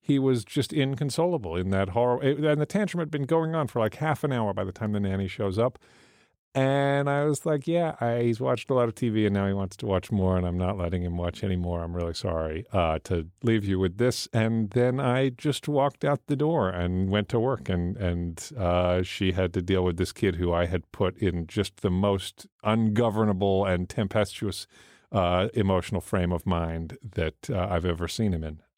he was just inconsolable in that horror it, and the tantrum had been going on for like half an hour by the time the nanny shows up. And I was like, "Yeah, I, he's watched a lot of TV, and now he wants to watch more." And I'm not letting him watch anymore. I'm really sorry uh, to leave you with this. And then I just walked out the door and went to work. And and uh, she had to deal with this kid who I had put in just the most ungovernable and tempestuous uh, emotional frame of mind that uh, I've ever seen him in.